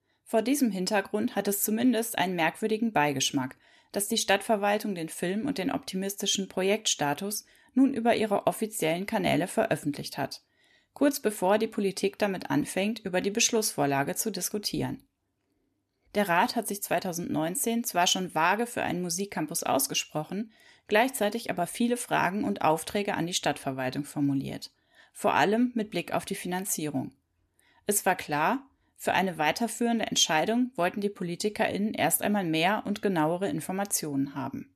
Vor diesem Hintergrund hat es zumindest einen merkwürdigen Beigeschmack, dass die Stadtverwaltung den Film und den optimistischen Projektstatus nun über ihre offiziellen Kanäle veröffentlicht hat, kurz bevor die Politik damit anfängt, über die Beschlussvorlage zu diskutieren. Der Rat hat sich 2019 zwar schon vage für einen Musikcampus ausgesprochen, gleichzeitig aber viele Fragen und Aufträge an die Stadtverwaltung formuliert. Vor allem mit Blick auf die Finanzierung. Es war klar, für eine weiterführende Entscheidung wollten die PolitikerInnen erst einmal mehr und genauere Informationen haben.